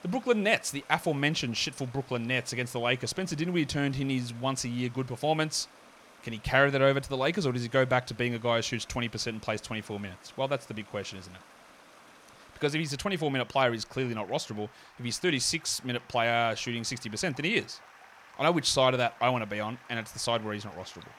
The Brooklyn Nets, the aforementioned shitful Brooklyn Nets against the Lakers. Spencer, didn't we turn his once a year good performance? Can he carry that over to the Lakers or does he go back to being a guy who shoots 20% and plays 24 minutes? Well, that's the big question, isn't it? Because if he's a 24 minute player, he's clearly not rosterable. If he's a 36 minute player shooting 60%, then he is. I know which side of that I want to be on and it's the side where he's not rosterable.